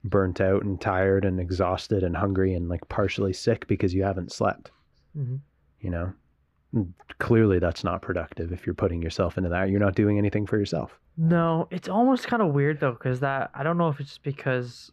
burnt out and tired and exhausted and hungry and like partially sick because you haven't slept mm-hmm. you know Clearly, that's not productive. If you're putting yourself into that, you're not doing anything for yourself. No, it's almost kind of weird, though, because that I don't know if it's because